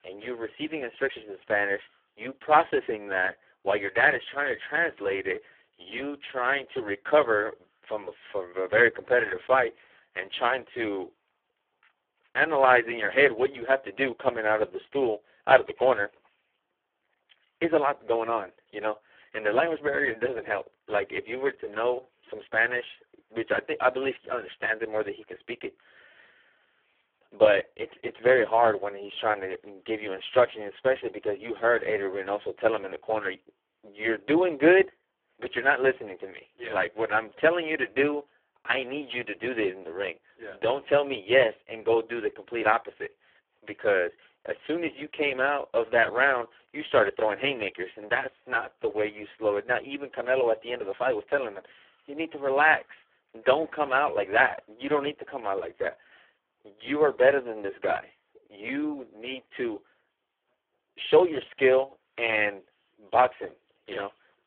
And you receiving instructions in Spanish, you processing that while your dad is trying to translate it, you trying to recover from a from a very competitive fight and trying to analyze in your head what you have to do coming out of the stool, out of the corner. Is a lot going on, you know, and the language barrier doesn't help. Like, if you were to know some Spanish, which I think I believe he understands it more than he can speak it, but it's it's very hard when he's trying to give you instructions, especially because you heard Adrian also tell him in the corner, "You're doing good, but you're not listening to me. Yeah. Like what I'm telling you to do. I need you to do that in the ring. Yeah. Don't tell me yes and go do the complete opposite." because as soon as you came out of that round you started throwing haymakers and that's not the way you slow it now even canelo at the end of the fight was telling him you need to relax don't come out like that you don't need to come out like that you are better than this guy you need to show your skill and box him you yeah. know